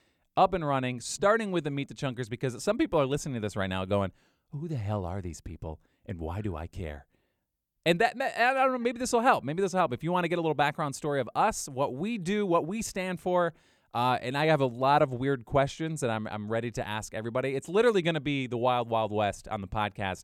up and running, starting with the meet the chunkers. Because some people are listening to this right now, going, Who the hell are these people, and why do I care? And that, and I don't know, maybe this will help. Maybe this will help. If you want to get a little background story of us, what we do, what we stand for, uh, and I have a lot of weird questions that I'm, I'm ready to ask everybody. It's literally going to be the Wild, Wild West on the